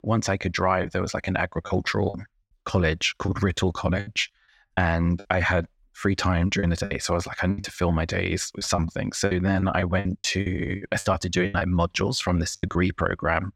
once I could drive, there was like an agricultural college called Rittle College. And I had free time during the day. So, I was like, I need to fill my days with something. So, then I went to, I started doing like modules from this degree program.